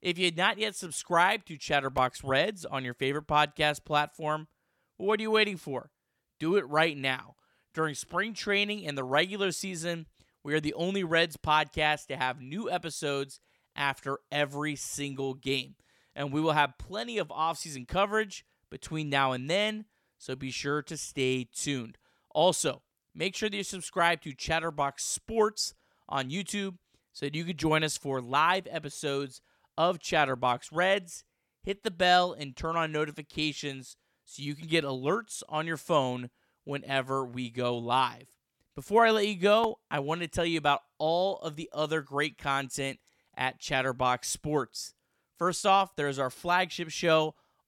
If you had not yet subscribed to Chatterbox Reds on your favorite podcast platform, what are you waiting for? Do it right now. During spring training and the regular season, we are the only Reds podcast to have new episodes after every single game. And we will have plenty of off-season coverage between now and then. So be sure to stay tuned. Also, make sure that you subscribe to Chatterbox Sports on YouTube so that you can join us for live episodes of Chatterbox Reds. Hit the bell and turn on notifications so you can get alerts on your phone whenever we go live. Before I let you go, I want to tell you about all of the other great content at Chatterbox Sports. First off, there's our flagship show,